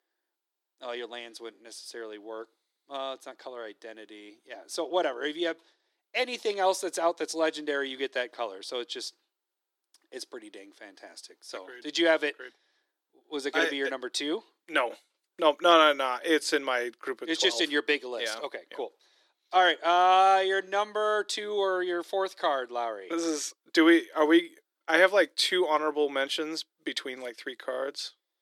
Oh, uh, your lands wouldn't necessarily work. Oh, uh, it's not color identity. Yeah. So whatever. If you have anything else that's out that's legendary, you get that color. So it's just it's pretty dang fantastic. So Agreed. did you have it? Agreed. Was it gonna I, be your th- number two? No. No, No, no, no. It's in my group of it's 12. just in your big list. Yeah. Okay, yeah. cool. All right. Uh your number two or your fourth card, Lowry. This is do we are we I have like two honorable mentions between like three cards.